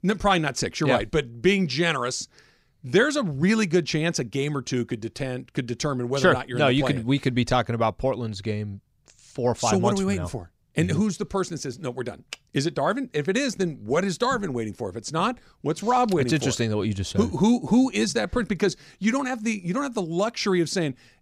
no, probably not six. You're yeah. right, but being generous. There's a really good chance a game or two could detent could determine whether sure. or not you're no, in. No, you could we could be talking about Portland's game 4 or 5 months So what months are we waiting for? And mm-hmm. who's the person that says no, we're done? Is it Darvin? If it is, then what is Darwin waiting for? If it's not, what's Rob waiting for? It's interesting for? That what you just said. Who who, who is that print because you don't have the you don't have the luxury of saying,